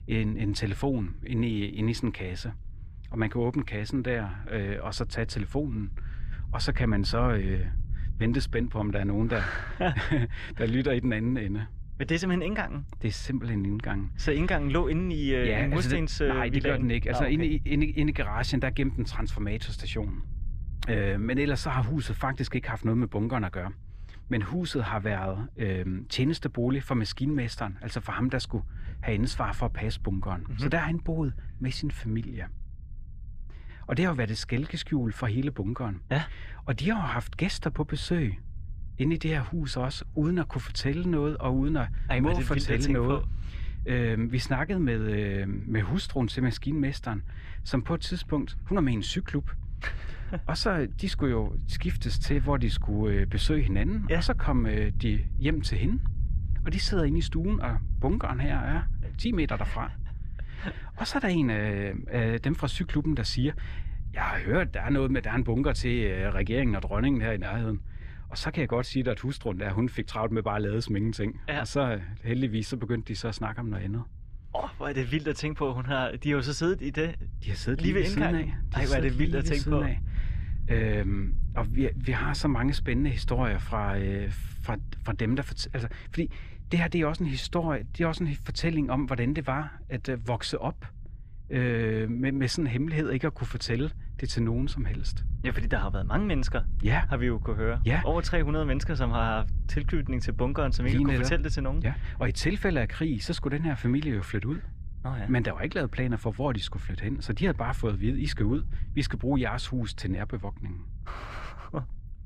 en, en telefon inde i, inde i sådan en kasse, og man kan åbne kassen der, øh, og så tage telefonen, og så kan man så øh, vente spændt på, om der er nogen, der, der lytter i den anden ende. Men det er simpelthen indgangen? Det er simpelthen indgangen. Så indgangen lå inde i øh, ja, altså mustensvillaget? Altså nej, det gør den ikke. Ah, altså okay. inde, inde, inde i garagen, der er den en transformatorstation. Øh, men ellers så har huset faktisk ikke haft noget med bunkeren at gøre. Men huset har været øh, tjenestebolig for maskinmesteren, altså for ham, der skulle have ansvar for at passe bunkeren. Mm-hmm. Så der har han boet med sin familie. Og det har jo været et skælkeskjul for hele bunkeren. Ja. Og de har jo haft gæster på besøg inde i det her hus også, uden at kunne fortælle noget og uden at Ej, må det fortælle det vildt at noget. Øh, vi snakkede med, øh, med hustruen til maskinmesteren, som på et tidspunkt, hun var med en sygklub. og så de skulle jo skiftes til, hvor de skulle øh, besøge hinanden. Ja. Og så kom øh, de hjem til hende, og de sidder inde i stuen, og bunkeren her er 10 meter derfra. Og så er der en af øh, øh, dem fra sygklubben, der siger, jeg har hørt, der er noget med, der er en bunker til øh, regeringen og dronningen her i nærheden. Og så kan jeg godt sige dig, at hustruen der, hun fik travlt med bare at lade sminge ting. Ja. Og så heldigvis så begyndte de så at snakke om noget andet. Åh, oh, hvor er det vildt at tænke på, at hun har. De har jo så siddet i det. De har siddet lige, lige ved indgang. siden af. De Ej, hvor var det vildt at tænke på. Af. Øhm, og vi, vi har så mange spændende historier fra fra fra dem der fortæller. Altså fordi det her det er også en historie. Det er også en fortælling om hvordan det var at uh, vokse op. Med, med sådan en hemmelighed, ikke at kunne fortælle det til nogen som helst. Ja, fordi der har været mange mennesker, ja. har vi jo kunne høre. Ja. Over 300 mennesker, som har haft tilknytning til bunkeren, som Lignende ikke kunne fortælle der. det til nogen. Ja. Og i tilfælde af krig, så skulle den her familie jo flytte ud. Oh ja. Men der var ikke lavet planer for, hvor de skulle flytte hen. Så de havde bare fået at vide, I skal ud. Vi skal bruge jeres hus til nærbevogningen.